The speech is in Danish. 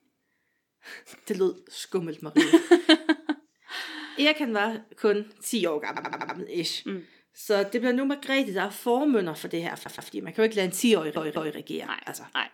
det lød skummelt, Marie. jeg kan være kun 10 år gammel, ish. Mm. Så det bliver nu Margrethe, der er formønder for det her, fordi man kan jo ikke lade en 10-årig regere. Nej, altså. Nej.